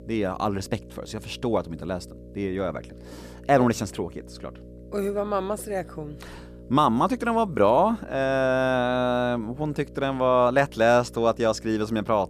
Det jag har jag all respekt för, så jag förstår att de inte har läst den, det gör jag verkligen. Även om det känns tråkigt såklart Och hur var mammas reaktion? Mamma tyckte den var bra, eh, hon tyckte den var lättläst och att jag skriver som jag